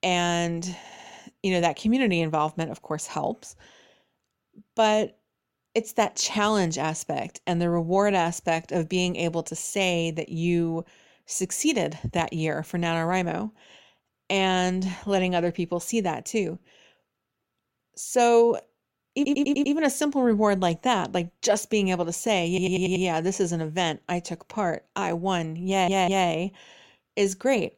And, you know, that community involvement, of course, helps. But it's that challenge aspect and the reward aspect of being able to say that you succeeded that year for nanowrimo and letting other people see that too so even a simple reward like that like just being able to say yeah this is an event i took part i won yay is great